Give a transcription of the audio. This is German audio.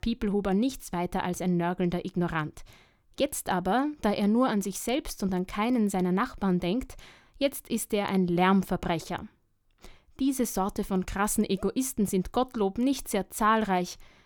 Piepelhuber nichts weiter als ein nörgelnder Ignorant, jetzt aber, da er nur an sich selbst und an keinen seiner Nachbarn denkt, jetzt ist er ein Lärmverbrecher. Diese Sorte von krassen Egoisten sind gottlob nicht sehr zahlreich,